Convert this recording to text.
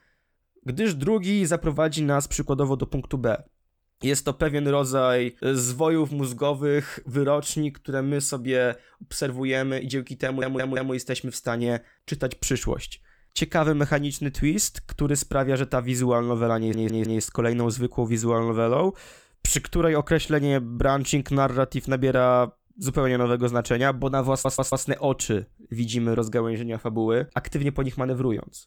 gdyż drugi zaprowadzi nas przykładowo do punktu B jest to pewien rodzaj zwojów mózgowych wyroczni, które my sobie obserwujemy i dzięki temu jesteśmy w stanie czytać przyszłość ciekawy mechaniczny twist, który sprawia, że ta wizualna nowela nie jest kolejną zwykłą wizualną nowelą przy której określenie branching narrative nabiera zupełnie nowego znaczenia, bo na własne oczy widzimy rozgałężenia fabuły, aktywnie po nich manewrując